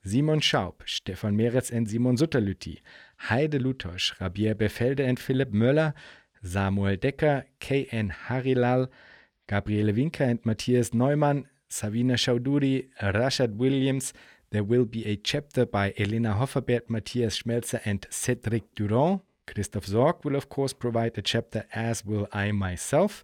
Simon Schaub, Stefan Meretz and Simon Sutterlutti, Heide Lutosch, Rabier Befelde and Philipp Möller, Samuel Decker, K. N. Harilal, Gabriele Winker and Matthias Neumann, Savina Chaudhuri Rashad Williams, there will be a chapter by Elena Hoferbert, Matthias Schmelzer, and Cedric Durand. Christoph Zorg will, of course, provide a chapter, as will I myself.